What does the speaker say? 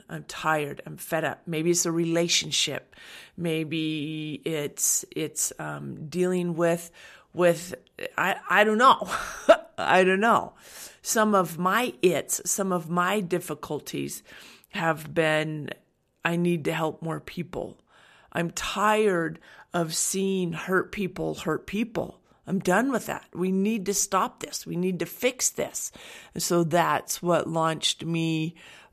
I'm tired. I'm fed up. Maybe it's a relationship. Maybe it's it's um, dealing with with I I don't know. I don't know. Some of my its, some of my difficulties have been. I need to help more people. I'm tired of seeing hurt people hurt people. I'm done with that. We need to stop this. We need to fix this. and so that's what launched me